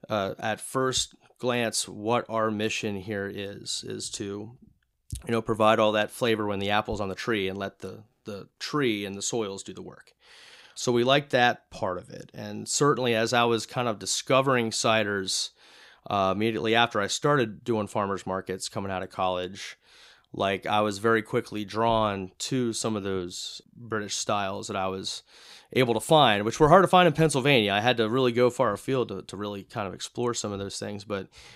uh, at first glance what our mission here is is to you know provide all that flavor when the apples on the tree and let the the tree and the soils do the work so we like that part of it and certainly as i was kind of discovering cider's uh, immediately after I started doing farmers markets coming out of college, like I was very quickly drawn to some of those British styles that I was able to find which were hard to find in Pennsylvania. I had to really go far afield to, to really kind of explore some of those things but